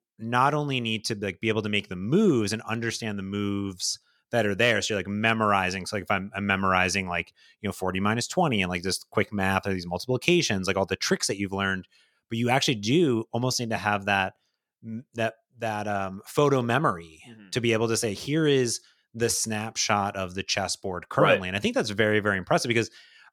not only need to like be able to make the moves and understand the moves that are there. So you're like memorizing. So like if I'm, I'm memorizing like you know forty minus twenty and like just quick math or these multiplications, like all the tricks that you've learned, but you actually do almost need to have that that that um photo memory mm-hmm. to be able to say here is the snapshot of the chessboard currently right. and I think that's very very impressive because